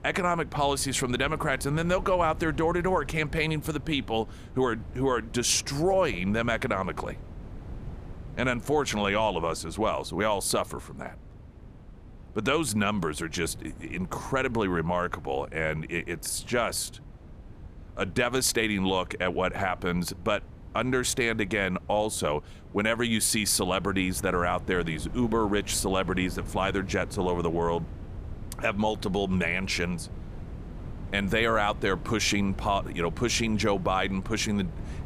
economic policies from the democrats and then they'll go out there door to door campaigning for the people who are who are destroying them economically and unfortunately all of us as well so we all suffer from that but those numbers are just incredibly remarkable and it's just a devastating look at what happens but understand again also whenever you see celebrities that are out there these uber rich celebrities that fly their jets all over the world have multiple mansions and they are out there pushing you know pushing Joe Biden pushing the